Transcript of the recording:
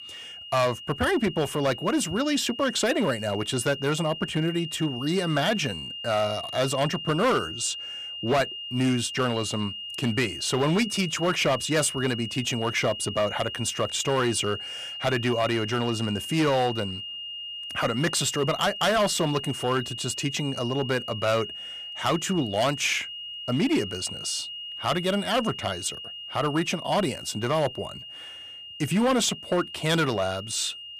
of preparing people for like what is really super exciting right now which is that there's an opportunity to reimagine uh, as entrepreneurs what news journalism can be so when we teach workshops yes we're going to be teaching workshops about how to construct stories or how to do audio journalism in the field and how to mix a story but i, I also am looking forward to just teaching a little bit about how to launch a media business how to get an advertiser? How to reach an audience and develop one? If you want to support Canada Labs,